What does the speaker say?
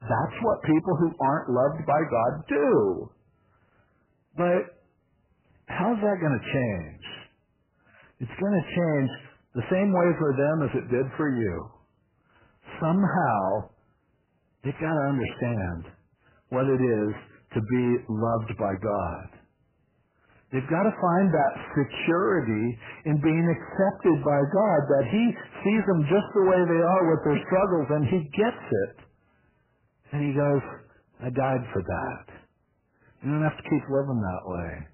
That's what people who aren't loved by God do. But how's that going to change? It's going to change the same way for them as it did for you. Somehow, they've got to understand what it is to be loved by God. They've got to find that security in being accepted by God that He sees them just the way they are with their struggles and He gets it. And He goes, I died for that. You don't have to keep living that way,